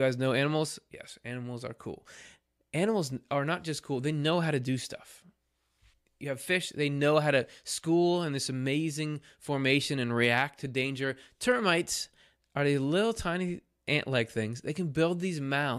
know animals? Yes, animals are cool. Animals are not just cool, they know how to do stuff. You have fish, they know how to school in this amazing formation and react to danger. Termites are a little tiny. Ant-like things, they can build these